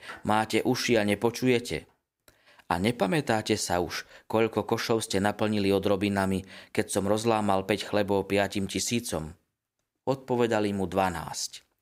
máte uši a nepočujete. A nepamätáte sa už, koľko košov ste naplnili od keď som rozlámal 5 chlebov 5 tisícom? Odpovedali mu 12.